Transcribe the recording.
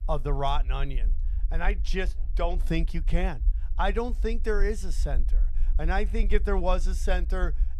of the rotten onion and i just don't think you can I don't think there is a center, and I think if there was a center